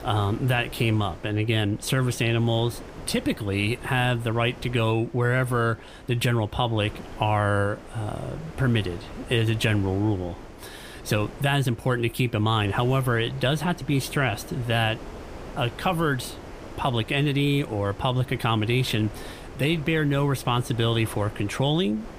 that came up. And again, service animals typically have the right to go wherever the general public are, uh, permitted as a general rule. So that is important to keep in mind. However, it does have to be stressed that a covered public entity or public accommodation they'd bear no responsibility for controlling